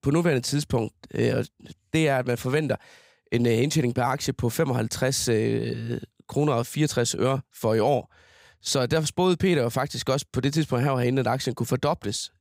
på nuværende tidspunkt, øh, det er, at man forventer en indtjening per aktie på 55 kroner øh, og 64 øre for i år. Så derfor spåede Peter jo faktisk også på det tidspunkt her, at aktien kunne fordobles